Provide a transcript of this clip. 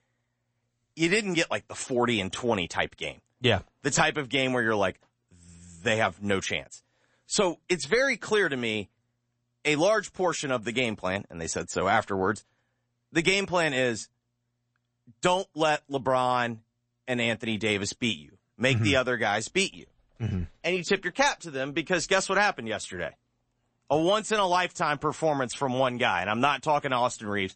You didn't get like the forty and twenty type game. Yeah. The type of game where you're like, they have no chance. So it's very clear to me a large portion of the game plan, and they said so afterwards. The game plan is don't let LeBron and Anthony Davis beat you, make mm-hmm. the other guys beat you. Mm-hmm. And you tip your cap to them because guess what happened yesterday? A once in a lifetime performance from one guy. And I'm not talking Austin